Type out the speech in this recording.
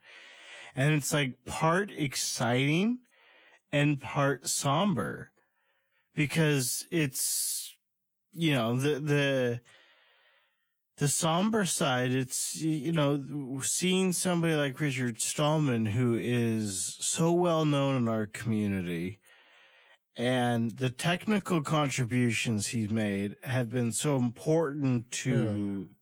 And it's like part exciting and part somber because it's you know the, the the somber side. It's you know seeing somebody like Richard Stallman who is so well known in our community, and the technical contributions he's made have been so important to.